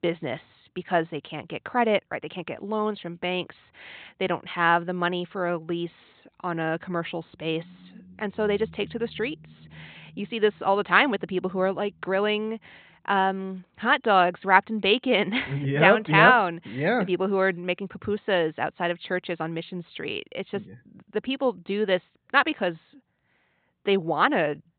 business because they can't get credit right they can't get loans from banks they don't have the money for a lease on a commercial space and so they just take to the streets you see this all the time with the people who are like grilling um hot dogs wrapped in bacon yep, downtown yep, yeah the people who are making pupusas outside of churches on mission street it's just yeah. the people do this not because they want to